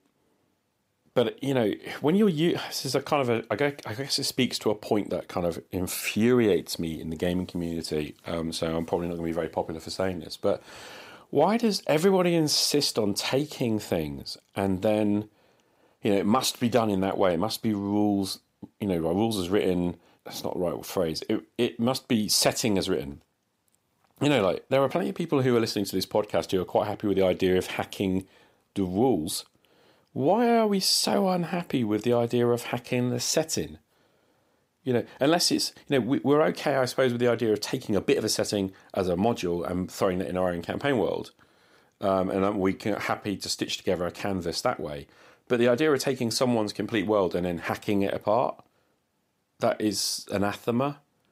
but you know, when you're, this is a kind of a, I guess it speaks to a point that kind of infuriates me in the gaming community. Um, so I'm probably not going to be very popular for saying this. But why does everybody insist on taking things and then, you know, it must be done in that way. It must be rules. You know, rules as written. That's not the right phrase. It it must be setting as written. You know, like there are plenty of people who are listening to this podcast who are quite happy with the idea of hacking the rules. Why are we so unhappy with the idea of hacking the setting? You know, unless it's, you know, we're okay, I suppose, with the idea of taking a bit of a setting as a module and throwing it in our own campaign world. Um, and we can, happy to stitch together a canvas that way. But the idea of taking someone's complete world and then hacking it apart, that is anathema